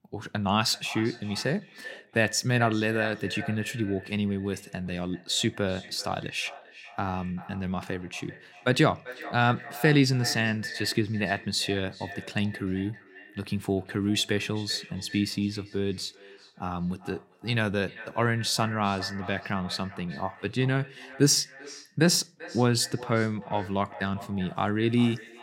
or a nice shoe let me say that's made out of leather that you can literally walk anywhere with and they are super stylish um, and they're my favorite shoe but yeah um in the sand just gives me the atmosphere of the clean karoo looking for karoo specials and species of birds um, with the you know the, the orange sunrise in the background or something oh but you know this this was the poem of lockdown for me. I really,